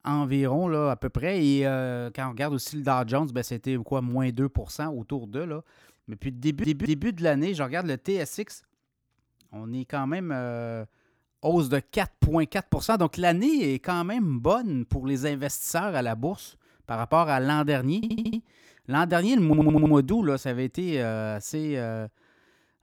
environ, là, à peu près. Et euh, quand on regarde aussi le Dow Jones, ben, c'était quoi, moins 2% autour d'eux. Mais puis, début de l'année, je regarde le TSX. On est quand même euh, hausse de 4,4%. Donc l'année est quand même bonne pour les investisseurs à la bourse par rapport à l'an dernier. L'an dernier, le mois d'août, là, ça avait été euh, assez